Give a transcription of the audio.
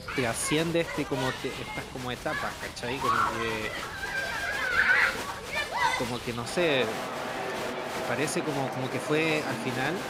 trasciende este, como te, estas como etapas, ¿cachai? Como que, eh, como que no sé, parece como, como que fue al final.